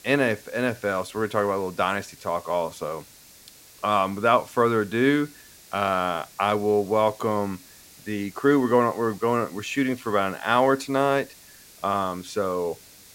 NFL. So, we're going to talk about a little dynasty talk also. Um, without further ado, uh, I will welcome. The crew we're going we're going we're shooting for about an hour tonight, um, so